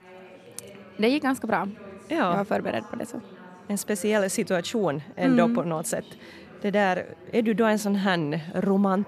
det gick ganska bra. Ja. Jag var förberedd på det. så. En speciell situation ändå mm. på något sätt. Det där, är du då en sån här